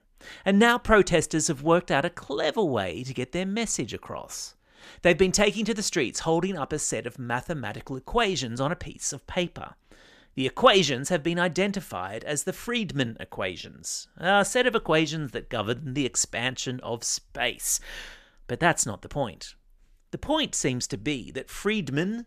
And now protesters have worked out a clever way to get their message across. They've been taking to the streets holding up a set of mathematical equations on a piece of paper. The equations have been identified as the Friedman equations a set of equations that govern the expansion of space. But that's not the point. The point seems to be that freedman